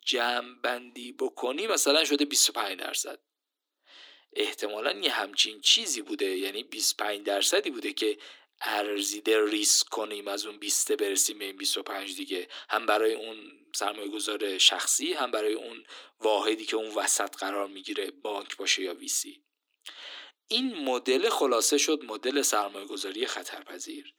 جمع بندی بکنی مثلا شده 25 درصد احتمالا یه همچین چیزی بوده یعنی 25 درصدی بوده که ارزیده ریسک کنیم از اون 20 برسیم به این 25 دیگه هم برای اون سرمایه گذار شخصی هم برای اون واحدی که اون وسط قرار میگیره بانک باشه یا ویسی این مدل خلاصه شد مدل سرمایه گذاری خطرپذیر